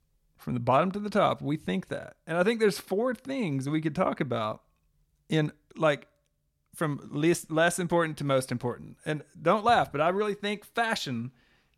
From the bottom to the top, we think that. And I think there's four things we could talk about in like from least less important to most important. And don't laugh, but I really think fashion